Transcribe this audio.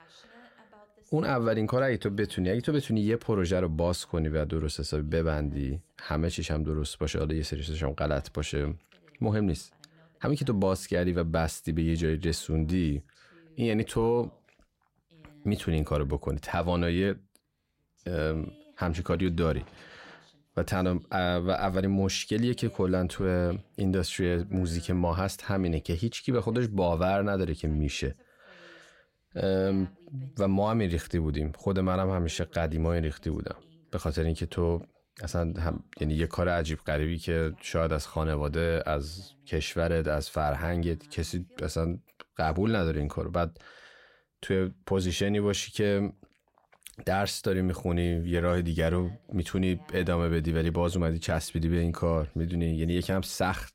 اون اولین کار اگه تو بتونی اگه تو بتونی یه پروژه رو باز کنی و درست حساب ببندی همه چیش هم درست باشه حالا یه سری هم غلط باشه مهم نیست همین که تو باز کردی و بستی به یه جای رسوندی این یعنی تو میتونی این کارو بکنی توانایی کاری کاریو داری و تنم و اولین مشکلیه که کلا تو اینداستری موزیک ما هست همینه که هیچکی به خودش باور نداره که میشه و ما هم این ریختی بودیم خود منم هم همیشه قدیمای ریختی بودم به خاطر اینکه تو اصلا هم یعنی یه کار عجیب قریبی که شاید از خانواده از کشورت از فرهنگت کسی اصلا قبول نداره این کار بعد توی پوزیشنی باشی که درس داری میخونی یه راه دیگر رو میتونی ادامه بدی ولی باز اومدی چسبیدی به این کار میدونی یعنی یکم سخت